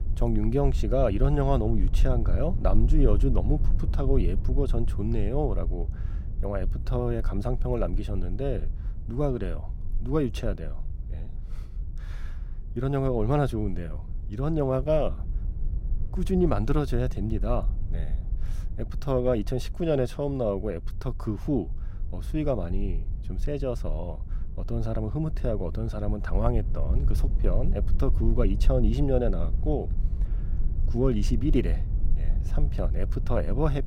정윤경씨가 이런 영화 너무 유치한가요? 남주 여주 너무 풋풋하고 예쁘고 전 좋네요. 라고 영화 애프터에 감상평을 남기셨는데 누가 그래요? 누가 유치해야 돼요? 네. 이런 영화가 얼마나 좋은데요? 이런 영화가 꾸준히 만들어져야 됩니다. 네. 애프터가 2019년에 처음 나오고 애프터 그후 수위가 많이 좀 세져서 어떤 사람은 흐뭇해하고 어떤 사람은 당황했던 그 속편 애프터 그 후가 2020년에 나왔고 9월 21일에 예, 3편 애프터 에버